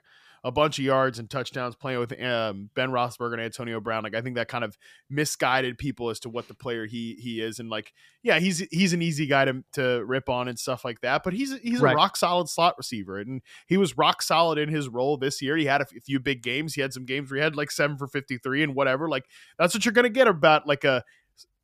a bunch of yards and touchdowns, playing with um, Ben Roethlisberger and Antonio Brown. Like I think that kind of misguided people as to what the player he he is. And like, yeah, he's he's an easy guy to to rip on and stuff like that. But he's he's right. a rock solid slot receiver, and he was rock solid in his role this year. He had a, f- a few big games. He had some games where he had like seven for fifty three and whatever. Like that's what you're gonna get about like a